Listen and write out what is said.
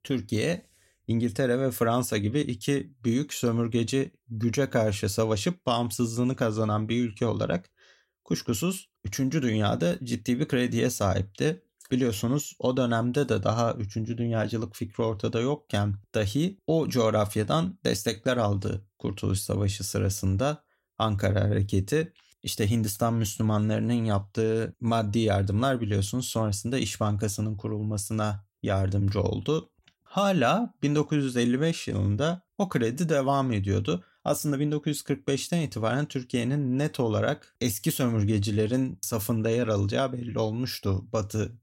Türkiye İngiltere ve Fransa gibi iki büyük sömürgeci güce karşı savaşıp bağımsızlığını kazanan bir ülke olarak kuşkusuz 3. dünyada ciddi bir krediye sahipti. Biliyorsunuz o dönemde de daha 3. dünyacılık fikri ortada yokken dahi o coğrafyadan destekler aldı Kurtuluş Savaşı sırasında Ankara hareketi işte Hindistan Müslümanlarının yaptığı maddi yardımlar biliyorsunuz sonrasında İş Bankası'nın kurulmasına yardımcı oldu. Hala 1955 yılında o kredi devam ediyordu. Aslında 1945'ten itibaren Türkiye'nin net olarak eski sömürgecilerin safında yer alacağı belli olmuştu Batı